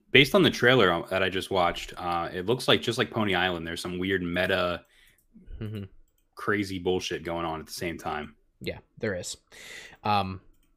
based on the trailer that I just watched uh, it looks like just like Pony Island there's some weird meta mm-hmm. crazy bullshit going on at the same time. Yeah, there is. Um,